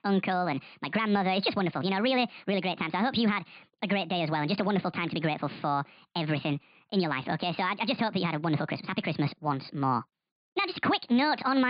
uncle and my grandmother. It's just wonderful, you know, really, really great time. So I hope you had a great day as well, and just a wonderful time to be grateful for everything in your life. Okay, so I, I just hope that you had a wonderful Christmas. Happy Christmas once more. Now just a quick note on